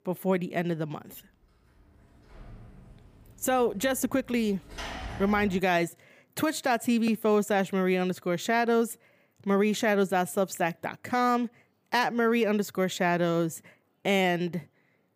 before the end of the month. So, just to quickly remind you guys, Twitch.tv forward slash Marie underscore shadows, marieshadows.substack.com, at Marie underscore shadows, and